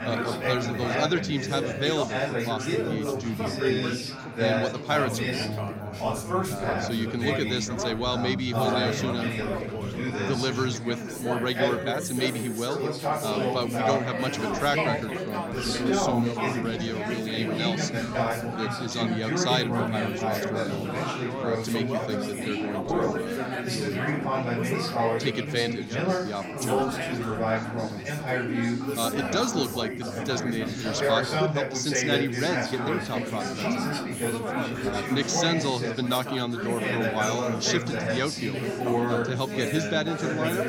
uh, of players that those other teams have available for possible dh duty, duties and what the pirates are looking at and uh, so you can look at this and say well maybe jose osuna delivers with more regular bats and maybe he will uh, but we don't have much of a track record from either Osuna or Heredia or really anyone else that is on the outside of the Pirates roster at the moment uh, to make you think that they're going to uh, really take advantage of the opportunity there. Uh, it does look like the designated hitter spot could help the Cincinnati Reds get their top prospects on the field. Uh, Nick Senzel has been knocking on the door for a while, and he shifted to the outfield uh, to help get his bat into the lineup.